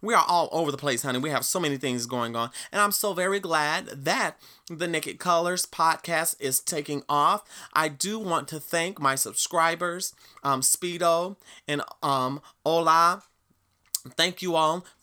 We are all over the place, honey. We have so many things going on, and I'm so very glad that the Naked Colors podcast is taking off. I do want to thank my subscribers, um, Speedo and Um Ola. Thank you all